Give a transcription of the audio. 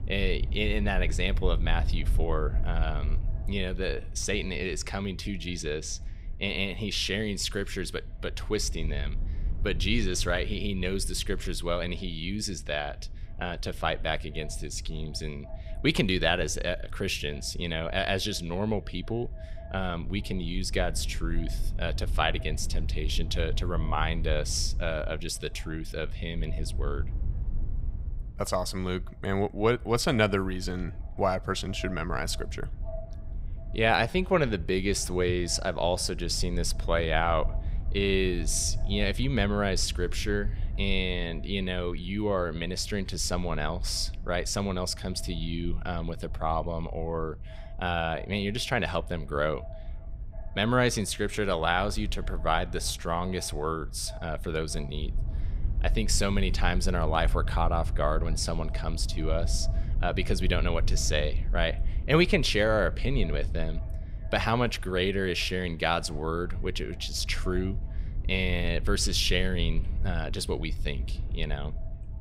In, in that example of Matthew 4, um, you know that Satan is coming to Jesus, and, and he's sharing scriptures, but but twisting them. But Jesus, right? He he knows the scriptures well, and he uses that uh, to fight back against his schemes. And we can do that as uh, Christians. You know, as just normal people, um, we can use God's truth uh, to fight against temptation, to to remind us uh, of just the truth of Him and His Word. That's awesome, Luke. Man, what, what what's another reason why a person should memorize scripture? Yeah, I think one of the biggest ways I've also just seen this play out is, you know, if you memorize scripture and, you know, you are ministering to someone else, right? Someone else comes to you um, with a problem or, uh, I mean, you're just trying to help them grow. Memorizing scripture, it allows you to provide the strongest words uh, for those in need i think so many times in our life we're caught off guard when someone comes to us uh, because we don't know what to say right and we can share our opinion with them but how much greater is sharing god's word which, which is true and versus sharing uh, just what we think you know.